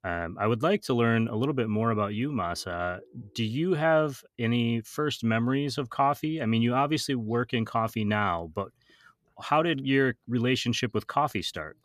um, I would like to learn a little bit more about you, Masa. Do you have any first memories of coffee? I mean, you obviously work in coffee now, but how did your relationship with coffee start?: